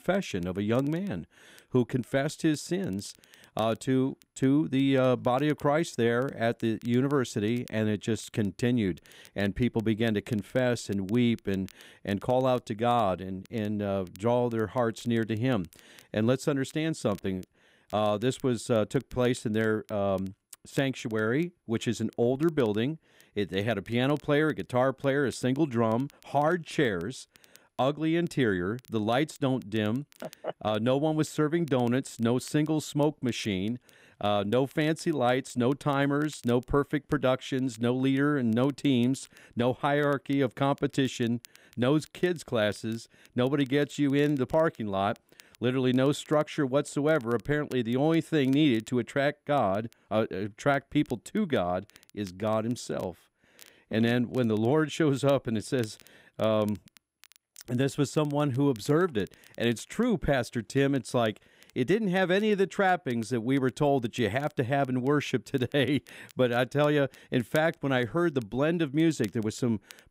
of a young man who confessed his sins uh, to to the uh, body of christ there at the university and it just continued and people began to confess and weep and, and call out to god and, and uh, draw their hearts near to him and let's understand something uh, this was uh, took place in their um, Sanctuary, which is an older building, it, they had a piano player, a guitar player, a single drum, hard chairs, ugly interior. The lights don't dim. Uh, no one was serving donuts, no single smoke machine, uh, no fancy lights, no timers, no perfect productions, no leader and no teams, no hierarchy of competition, no kids' classes. Nobody gets you in the parking lot literally no structure whatsoever apparently the only thing needed to attract god uh, attract people to god is god himself and then when the lord shows up and it says um and this was someone who observed it and it's true pastor tim it's like it didn't have any of the trappings that we were told that you have to have in worship today but i tell you in fact when i heard the blend of music there was some